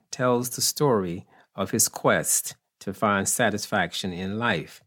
tells the story of his quest to find satisfaction in life.